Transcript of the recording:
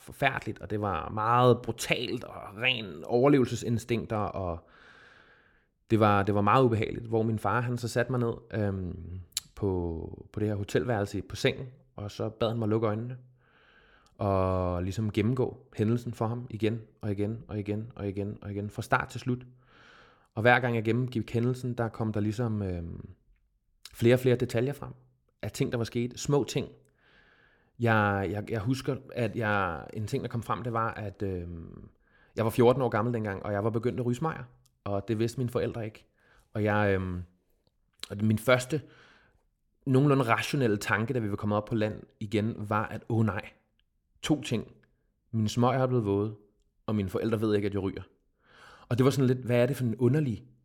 forfærdeligt, og det var meget brutalt og ren overlevelsesinstinkter. Og det var, det var meget ubehageligt, hvor min far han så satte mig ned øhm, på, på det her hotelværelse på sengen. Og så bad han mig lukke øjnene og ligesom gennemgå hændelsen for ham igen og, igen og igen og igen og igen og igen. Fra start til slut. Og hver gang jeg gennemgik hændelsen, der kom der ligesom øh, flere og flere detaljer frem af ting, der var sket. Små ting. Jeg, jeg, jeg husker, at jeg en ting, der kom frem, det var, at øh, jeg var 14 år gammel dengang, og jeg var begyndt at ryge Og det vidste mine forældre ikke. Og det øh, min første nogenlunde rationelle tanke, da vi var kommet op på land igen, var, at åh nej, to ting. Min smøg er blevet våde, og mine forældre ved ikke, at jeg ryger. Og det var sådan lidt, hvad er det for en underlig,